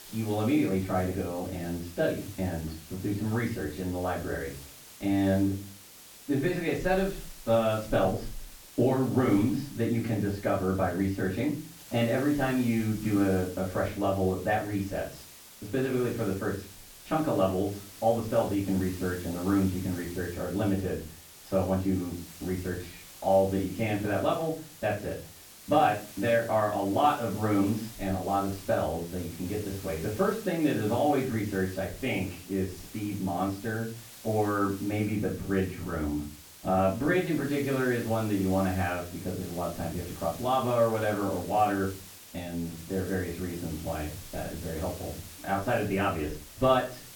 he will immediately try to go and study, and he'll do some research in the library. And there's basically a set of uh spells or rooms that you can discover by researching and every time you do a, a fresh level that resets specifically for the first chunk of levels all the spells you can research and the rooms you can research are limited so once you research all that you can for that level that's it but there are a lot of rooms and a lot of spells that you can get this way the first thing that is always researched i think is speed monster or maybe the bridge room uh, bridge in particular is one that you want to have because there's a lot of times you have to cross lava or whatever or water, and there are various reasons why that is very helpful outside of the obvious. But